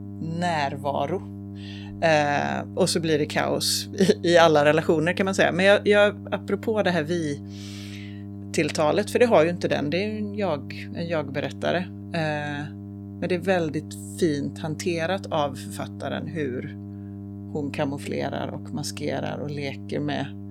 närvaro eh, och så blir det kaos i, i alla relationer kan man säga. Men jag, jag, apropå det här vi-tilltalet, för det har ju inte den, det är en, jag, en jag-berättare. Eh, men det är väldigt fint hanterat av författaren hur hon kamouflerar och maskerar och leker med